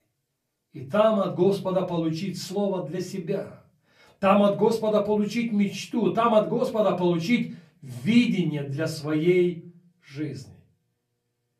и там от Господа получить слово для себя, там от Господа получить мечту, там от Господа получить видение для своей жизни.